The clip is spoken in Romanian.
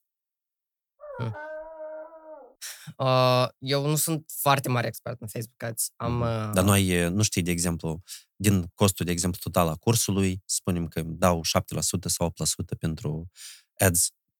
Eu nu sunt foarte mare expert în Facebook Ads. Am, Dar noi nu știi, de exemplu, din costul de exemplu total a cursului, spunem că îmi dau 7% sau 8% pentru ads.